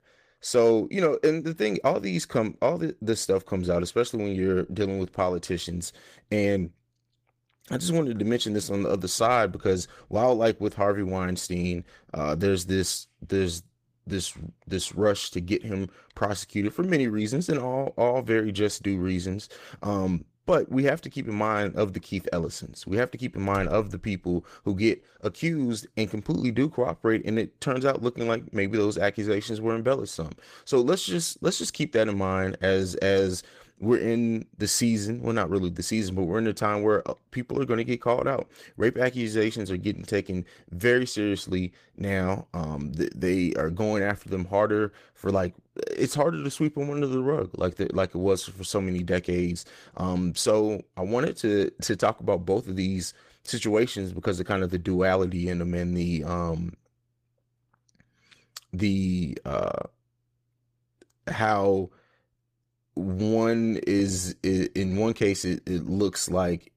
So you know, and the thing, all these come, all this stuff comes out, especially when you're dealing with politicians and. I just wanted to mention this on the other side because while like with Harvey Weinstein, uh there's this there's this this rush to get him prosecuted for many reasons and all all very just due reasons. Um but we have to keep in mind of the keith ellison's we have to keep in mind of the people who get accused and completely do cooperate and it turns out looking like maybe those accusations were embellished some so let's just let's just keep that in mind as as we're in the season well not really the season but we're in a time where people are going to get called out rape accusations are getting taken very seriously now um th- they are going after them harder for like it's harder to sweep them under the rug like the like it was for so many decades. Um, so I wanted to to talk about both of these situations because of kind of the duality in them and the um, the uh, how one is in one case it, it looks like